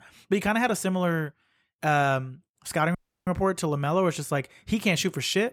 but he kind of had a similar um scouting report to lamello it's just like he can't shoot for shit